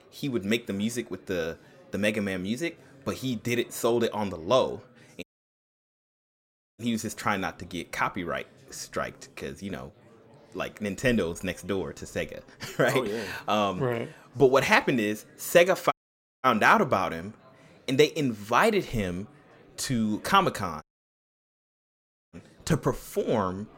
he would make the music with the the Mega Man music, but he did it sold it on the low and he was just trying not to get copyright striked because you know like Nintendo's next door to Sega, right? Oh, yeah. Um right. but what happened is Sega found out about him and they invited him to Comic Con to perform